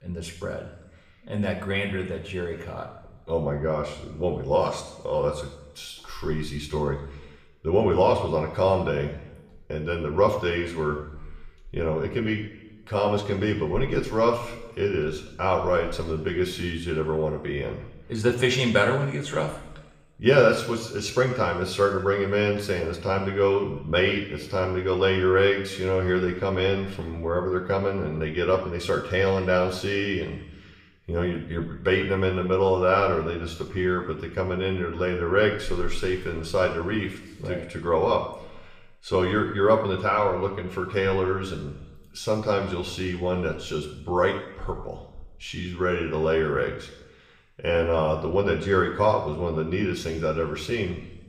in the spread, and that grandeur that Jerry caught. Oh my gosh, the one we lost. Oh, that's a crazy story. The one we lost was on a calm day, and then the rough days were, you know, it can be calm as can be, but when it gets rough, it is outright some of the biggest seas you'd ever want to be in. Is the fishing better when it gets rough? Yeah, that's what's. It's springtime. It's starting to bring them in, saying it's time to go mate. It's time to go lay your eggs. You know, here they come in from wherever they're coming, and they get up and they start tailing down sea and. You know, you're baiting them in the middle of that, or they just appear, but they're coming in, in there to lay their eggs, so they're safe inside the reef to, right. to grow up. So you're you're up in the tower looking for tailors, and sometimes you'll see one that's just bright purple. She's ready to lay her eggs, and uh, the one that Jerry caught was one of the neatest things I'd ever seen.